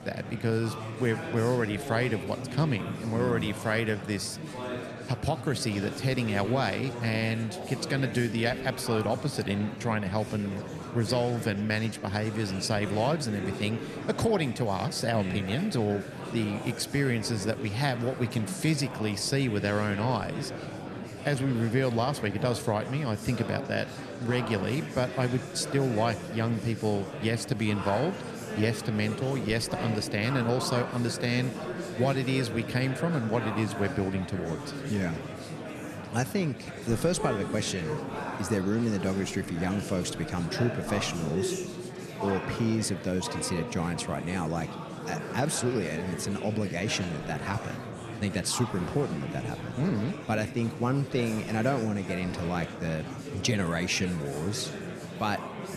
that because we're we're already afraid of what's coming and we're mm. already afraid of this hypocrisy that's heading our way and it's going to do the absolute opposite in trying to help and resolve and manage behaviors and save lives and everything according to us, our mm. opinions or the experiences that we have, what we can physically see with our own eyes as we revealed last week it does frighten me i think about that regularly but i would still like young people yes to be involved yes to mentor yes to understand and also understand what it is we came from and what it is we're building towards yeah i think the first part of the question is there room in the dog industry for young folks to become true professionals or peers of those considered giants right now like absolutely and it's an obligation that that happen I think that's super important that that happened. Mm. But I think one thing, and I don't want to get into like the generation wars, but